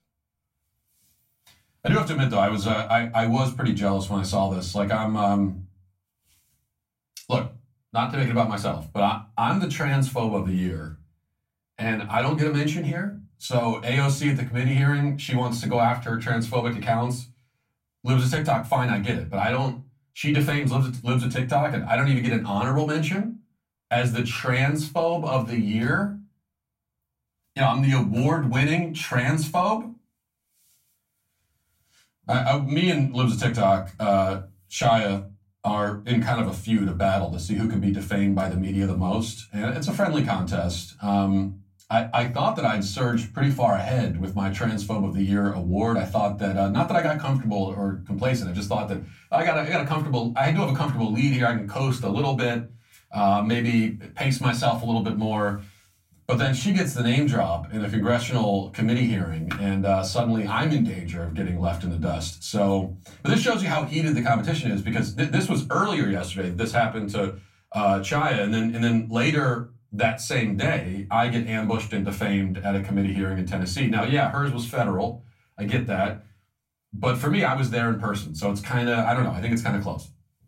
i do have to admit though i was uh, I, I was pretty jealous when i saw this like i'm um look not to make it about myself but I, i'm the transphobe of the year and i don't get a mention here so aoc at the committee hearing she wants to go after her transphobic accounts lives of tiktok fine i get it but i don't she defames lives of tiktok and i don't even get an honorable mention as the transphobe of the year you know i'm the award-winning transphobe i, I me and lives of tiktok uh, Shia- are in kind of a feud a battle to see who can be defamed by the media the most and it's a friendly contest um, I, I thought that i'd surge pretty far ahead with my transphobe of the year award i thought that uh, not that i got comfortable or complacent i just thought that I got, a, I got a comfortable i do have a comfortable lead here i can coast a little bit uh, maybe pace myself a little bit more but then she gets the name drop in a congressional committee hearing, and uh, suddenly I'm in danger of getting left in the dust. So, but this shows you how heated the competition is because th- this was earlier yesterday that this happened to uh, Chaya. And then, and then later that same day, I get ambushed and defamed at a committee hearing in Tennessee. Now, yeah, hers was federal. I get that. But for me, I was there in person. So it's kind of, I don't know. I think it's kind of close.